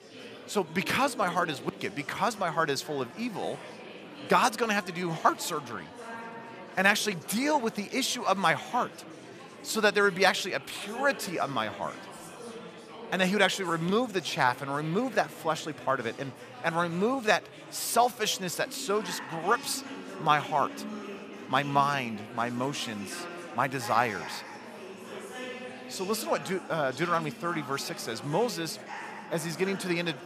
so because my heart is wicked because my heart is full of evil god's going to have to do heart surgery and actually deal with the issue of my heart so that there would be actually a purity of my heart. And that he would actually remove the chaff and remove that fleshly part of it and, and remove that selfishness that so just grips my heart, my mind, my emotions, my desires. So listen to what Deut- uh, Deuteronomy 30, verse 6 says. Moses, as he's getting to the end of